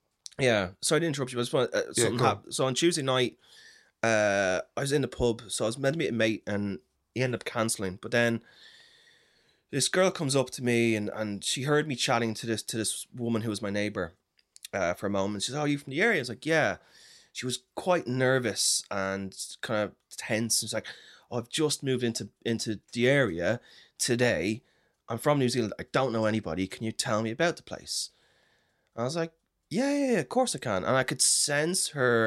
Yeah, so I didn't interrupt you but uh, yeah, so so on Tuesday night, uh, I was in the pub, so I was meant to meet a mate and he ended up cancelling, but then this girl comes up to me and and she heard me chatting to this to this woman who was my neighbor uh, for a moment she's oh are you from the area I was like yeah. She was quite nervous and kind of tense and she's like I've just moved into, into the area today. I'm from New Zealand. I don't know anybody. Can you tell me about the place? I was like, yeah, yeah, yeah of course I can. And I could sense her